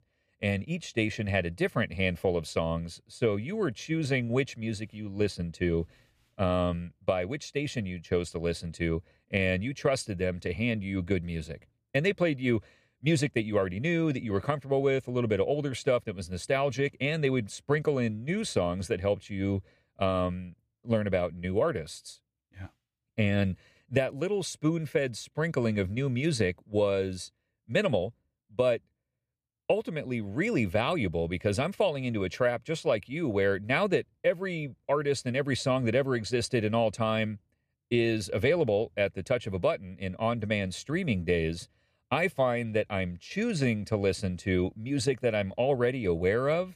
and each station had a different handful of songs, so you were choosing which music you listened to. Um, by which station you chose to listen to, and you trusted them to hand you good music, and they played you music that you already knew, that you were comfortable with, a little bit of older stuff that was nostalgic, and they would sprinkle in new songs that helped you um, learn about new artists. Yeah, and that little spoon-fed sprinkling of new music was minimal, but. Ultimately, really valuable because I'm falling into a trap just like you, where now that every artist and every song that ever existed in all time is available at the touch of a button in on demand streaming days, I find that I'm choosing to listen to music that I'm already aware of.